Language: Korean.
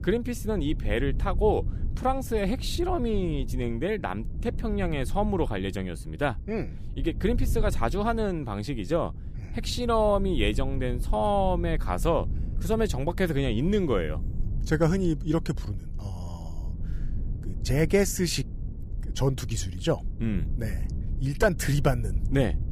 그린피스는 이 배를 타고 프랑스의 핵실험이 진행될 남태평양의 섬으로 갈 예정이었습니다. 음. 이게 그린피스가 자주 하는 방식이죠. 음. 핵실험이 예정된 섬에 가서 그 섬에 정박해서 그냥 있는 거예요. 제가 흔히 이렇게 부르는, 어, 그, 재개스식 전투 기술이죠. 음. 네. 일단 들이받는. 네.